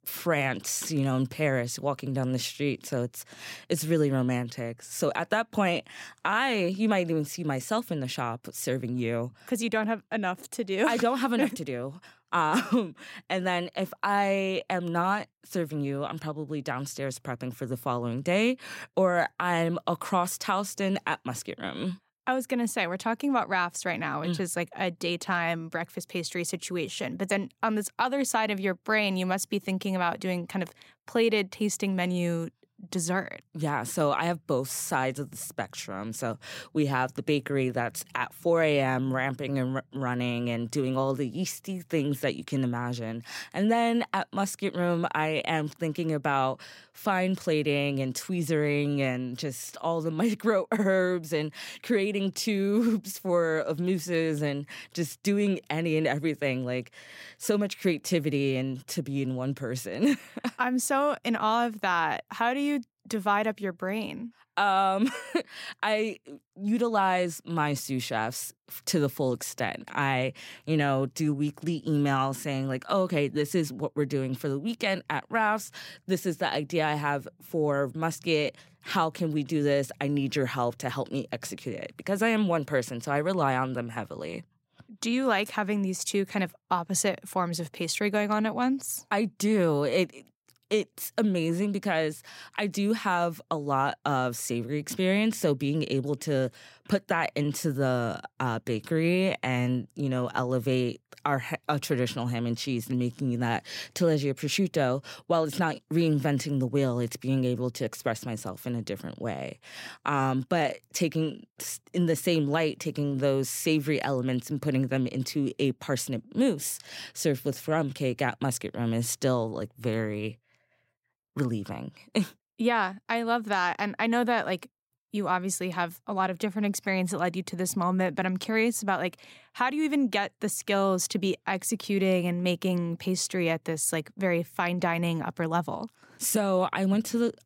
France, you know, in Paris, walking down the street, so it's, it's really romantic. So at that point, I, you might even see myself in the shop serving you because you don't have enough to do. I don't have enough to do. Um, and then if I am not serving you, I'm probably downstairs prepping for the following day, or I'm across Towson at Musket Room. I was going to say, we're talking about rafts right now, which mm. is like a daytime breakfast pastry situation. But then on this other side of your brain, you must be thinking about doing kind of plated tasting menu. Dessert. Yeah, so I have both sides of the spectrum. So we have the bakery that's at 4 a.m. ramping and r- running and doing all the yeasty things that you can imagine, and then at Musket Room, I am thinking about fine plating and tweezering and just all the micro herbs and creating tubes for of mousses and just doing any and everything. Like so much creativity and to be in one person. I'm so in awe of that. How do you? divide up your brain? Um, I utilize my sous chefs to the full extent. I, you know, do weekly emails saying like, oh, OK, this is what we're doing for the weekend at Ralph's. This is the idea I have for musket. How can we do this? I need your help to help me execute it because I am one person. So I rely on them heavily. Do you like having these two kind of opposite forms of pastry going on at once? I do it. It's amazing because I do have a lot of savory experience, so being able to put that into the uh, bakery and you know elevate our, our traditional ham and cheese and making that Taleggio prosciutto, while it's not reinventing the wheel, it's being able to express myself in a different way. Um, but taking in the same light, taking those savory elements and putting them into a parsnip mousse served with rum cake at Musket Rum is still like very leaving yeah i love that and i know that like you obviously have a lot of different experience that led you to this moment but i'm curious about like how do you even get the skills to be executing and making pastry at this like very fine dining upper level so i went to the